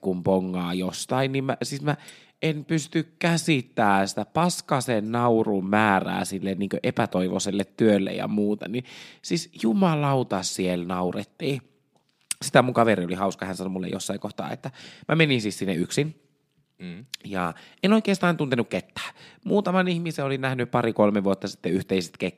kun bongaa jostain, niin mä, siis, mä en pysty käsittämään sitä paskasen naurun määrää sille niin epätoivoiselle työlle ja muuta. Niin, siis jumalauta siellä naurettiin sitä mun kaveri oli hauska, hän sanoi mulle jossain kohtaa, että mä menin siis sinne yksin. Mm. Ja en oikeastaan tuntenut ketään. Muutaman ihmisen oli nähnyt pari-kolme vuotta sitten yhteiset